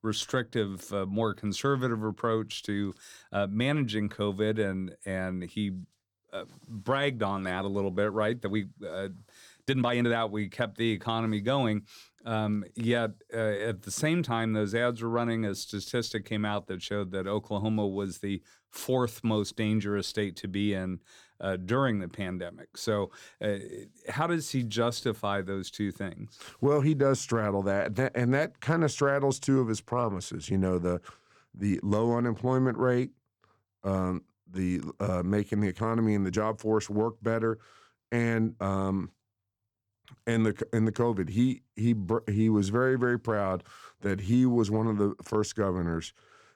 restrictive uh, more conservative approach to uh, managing covid and and he uh, bragged on that a little bit right that we uh, didn't buy into that. We kept the economy going. Um, yet uh, at the same time, those ads were running. A statistic came out that showed that Oklahoma was the fourth most dangerous state to be in uh, during the pandemic. So, uh, how does he justify those two things? Well, he does straddle that, and that kind of straddles two of his promises. You know, the the low unemployment rate, um, the uh, making the economy and the job force work better, and um, and the in the covid he he he was very very proud that he was one of the first governors